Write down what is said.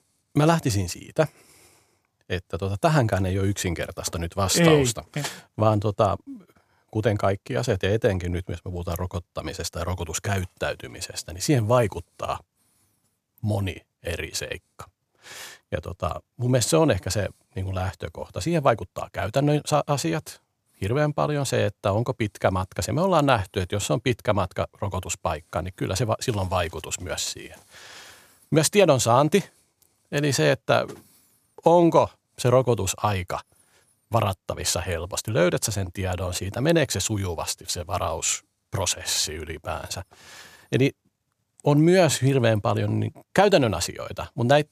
mä lähtisin siitä, että tota, tähänkään ei ole yksinkertaista nyt vastausta, ei, ei. vaan tota, kuten kaikki asiat ja etenkin nyt, jos me puhutaan rokottamisesta ja rokotuskäyttäytymisestä, niin siihen vaikuttaa moni eri seikka. Ja tota, mun mielestä se on ehkä se niin kuin lähtökohta. Siihen vaikuttaa käytännön asiat hirveän paljon se, että onko pitkä matka. se me ollaan nähty, että jos on pitkä matka rokotuspaikka, niin kyllä se va- silloin vaikutus myös siihen. Myös tiedonsaanti, eli se, että onko se rokotusaika varattavissa helposti. Löydät sen tiedon siitä, meneekö se sujuvasti se varausprosessi ylipäänsä. Eli on myös hirveän paljon niin, käytännön asioita, mutta